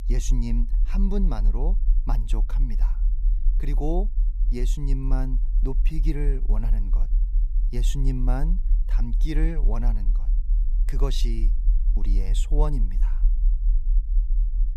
예수님 한 분만으로 만족합니다. 그리고 예수님만 높이기를 원하는 것, 예수님만 닮기를 원하는 것, 그것이 우리의 소원입니다.